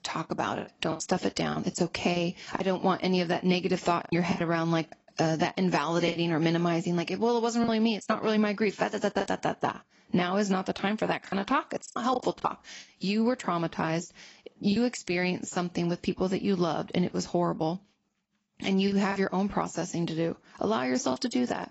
talk about it. Don't stuff it down. It's okay. I don't want any of that negative thought in your head around like uh, that invalidating or minimizing like well, it wasn't really me. it's not really my grief. That, that, that, that, that, that, that. Now is not the time for that kind of talk. It's not helpful talk. You were traumatized. You experienced something with people that you loved and it was horrible. And you have your own processing to do. Allow yourself to do that.